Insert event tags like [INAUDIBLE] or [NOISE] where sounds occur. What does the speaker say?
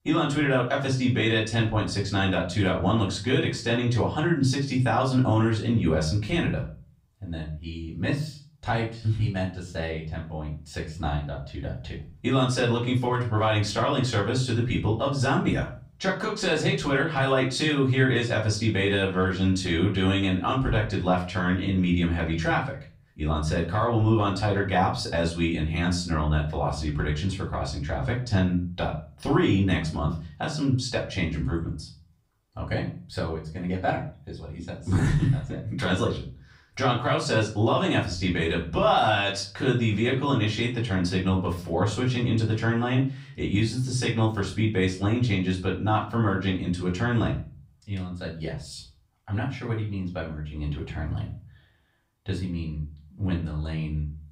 Elon tweeted out FSD beta 10.69.2.1 looks good, extending to 160,000 owners in US and Canada. And then he mistyped, [LAUGHS] he meant to say 10.69.2.2. Elon said, looking forward to providing Starlink service to the people of Zambia. Chuck Cook says, Hey, Twitter, highlight two. Here is FSD beta version two doing an unprotected left turn in medium heavy traffic. Elon said, Car will move on tighter gaps as we enhance neural net velocity predictions for crossing traffic. 10.3 next month has some step change improvements. Okay, so it's going to get better, is what he says. That's it. [LAUGHS] Translation: John Kraus says, "Loving FSD beta, but could the vehicle initiate the turn signal before switching into the turn lane? It uses the signal for speed-based lane changes, but not for merging into a turn lane." Elon said, "Yes." I'm not sure what he means by merging into a turn lane. Does he mean when the lane